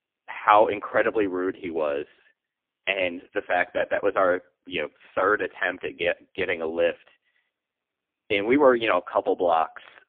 how incredibly rude he was, and the fact that that was our you know third attempt at get, getting a lift, and we were you know a couple blocks